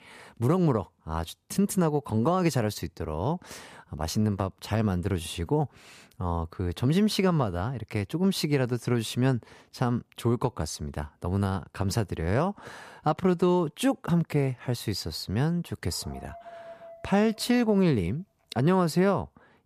무럭무럭 아주 튼튼하고 건강하게 자랄 수 있도록 맛있는 밥잘 만들어주시고, 어, 그 점심시간마다 이렇게 조금씩이라도 들어주시면 참 좋을 것 같습니다. 너무나 감사드려요. 앞으로도 쭉 함께 할수 있었으면 좋겠습니다. 8701님, 안녕하세요.